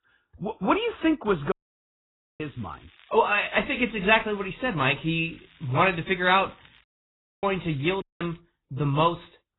what do you think was going his mind? Oh, I, I think it's exactly what he said, Mike. He wanted to figure out. going to yield him the most